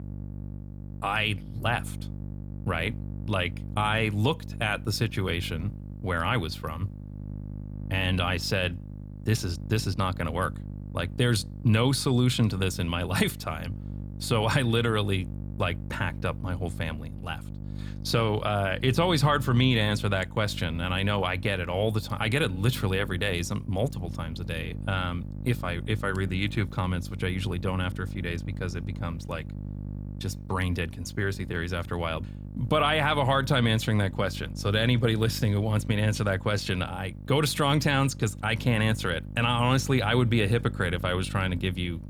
I left right like i looked at the situation where i was from and i said this is this is not going to work like there's no solution to this in my lifetime so i literally like packed up my whole family and left so uh, it's always hard for me to answer that question and i know i get it all the time i get it literally every day some, multiple times a day um, if i if i read the youtube comments which i usually don't after a few days because it becomes like just brain dead conspiracy theories after a while but I have a hard time answering that question. So, to anybody listening who wants me to answer that question, I go to Strong Towns because I can't answer it. And I honestly, I would be a hypocrite if I was trying to give you